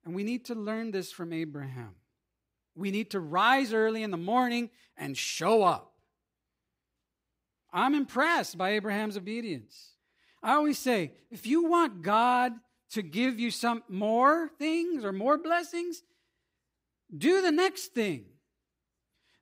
And we need to learn this from Abraham. We need to rise early in the morning and show up. I'm impressed by Abraham's obedience. I always say, if you want God, to give you some more things or more blessings do the next thing